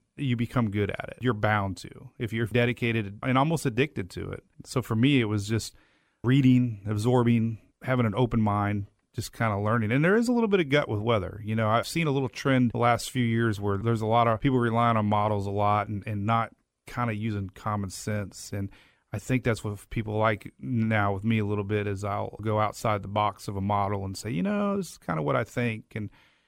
you become good at it you're bound to if you're dedicated and almost addicted to it so for me it was just reading absorbing having an open mind just kind of learning and there is a little bit of gut with weather you know i've seen a little trend the last few years where there's a lot of people relying on models a lot and, and not kind of using common sense and i think that's what people like now with me a little bit is i'll go outside the box of a model and say you know this is kind of what i think and